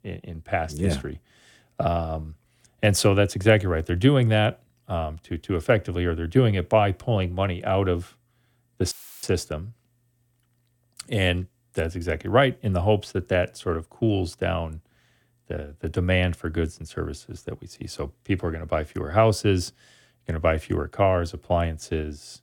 in, in past yeah. history. Um, and so that's exactly right. They're doing that um, to, to effectively, or they're doing it by pulling money out of the system and that's exactly right in the hopes that that sort of cools down the the demand for goods and services that we see so people are going to buy fewer houses going to buy fewer cars appliances